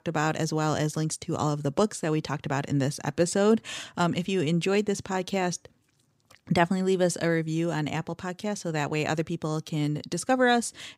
about as well as links to all of the books that we talked about in this episode um, if you enjoyed this podcast Definitely leave us a review on Apple Podcasts so that way other people can discover us